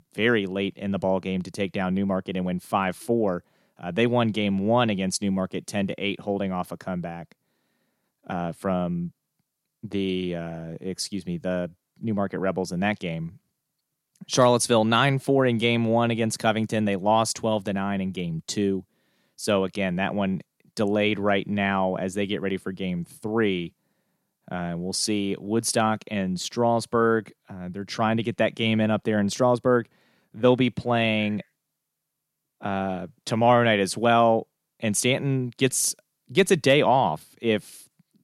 very late in the ballgame to take down Newmarket and win 5 4. Uh, they won game one against Newmarket 10 to 8, holding off a comeback uh, from. The uh, excuse me, the New Market Rebels in that game, Charlottesville nine four in game one against Covington. They lost twelve to nine in game two. So again, that one delayed right now as they get ready for game three. Uh, we'll see Woodstock and Strasburg. Uh, they're trying to get that game in up there in Strasburg. They'll be playing uh, tomorrow night as well. And Stanton gets gets a day off if.